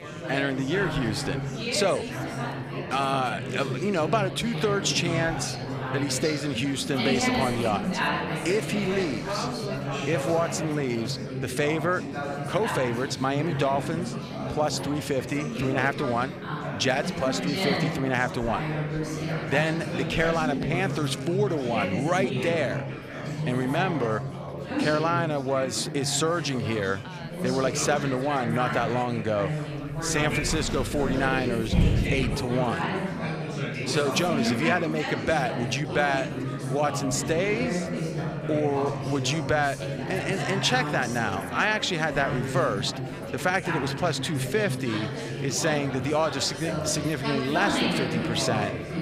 entering the year, Houston. So, uh, you know, about a two thirds chance that he stays in Houston based upon the odds. If he leaves, if Watson leaves, the favorite, co favorites, Miami Dolphins plus 350, three and a half to one. Jets plus 350, three and a half to one. Then the Carolina Panthers, four to one, right there. And remember, Carolina was, is surging here. They were like seven to one not that long ago. San Francisco 49ers, eight to one. So, Jonas, if you had to make a bet, would you bet Watson stays? Or would you bet? And, and, and check that now. I actually had that reversed. The fact that it was plus 250 is saying that the odds are sig- significantly less than